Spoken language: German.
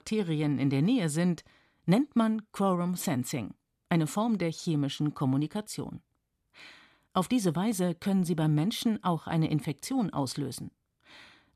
in der Nähe sind, nennt man Quorum Sensing, eine Form der chemischen Kommunikation. Auf diese Weise können sie beim Menschen auch eine Infektion auslösen.